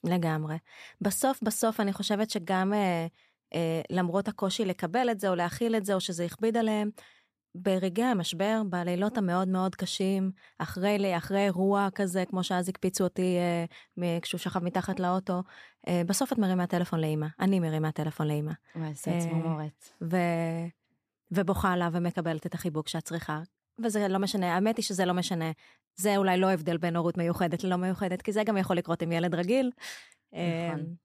לגמרי. בסוף בסוף אני חושבת שגם אה, אה, למרות הקושי לקבל את זה או להכיל את זה או שזה הכביד עליהם, ברגעי המשבר, בלילות המאוד מאוד קשים, אחרי אירוע כזה, כמו שאז הקפיצו אותי אה, כשהוא שכב מתחת לאוטו, אה, בסוף את מרימה טלפון לאימא, אני מרימה טלפון לאימא. וואי, איזה עצמא מורץ. אה, ובוכה עליו ומקבלת את החיבוק שאת צריכה. וזה לא משנה, האמת היא שזה לא משנה, זה אולי לא הבדל בין הורות מיוחדת ללא מיוחדת, כי זה גם יכול לקרות עם ילד רגיל. נכון.